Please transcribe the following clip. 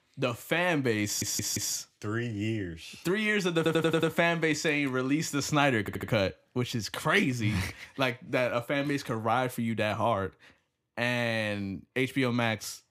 the fan base. Three years. Three years of the fan base saying release the Snyder Cut, which is crazy. like that a fan base could ride for you that hard. And HBO Max,